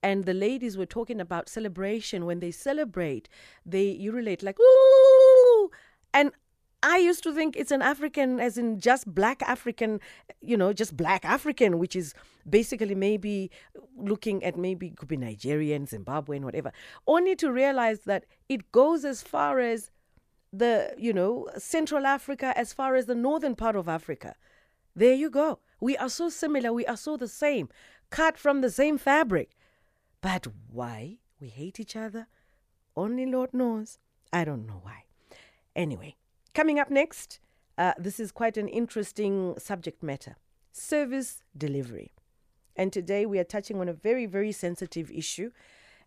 and the ladies were talking about celebration. When they celebrate, they you relate like, Ooh! and. I used to think it's an African, as in just black African, you know, just black African, which is basically maybe looking at maybe it could be Nigerian, Zimbabwean, whatever, only to realize that it goes as far as the, you know, Central Africa, as far as the northern part of Africa. There you go. We are so similar. We are so the same, cut from the same fabric. But why we hate each other, only Lord knows. I don't know why. Anyway coming up next, uh, this is quite an interesting subject matter, service delivery. and today we are touching on a very, very sensitive issue.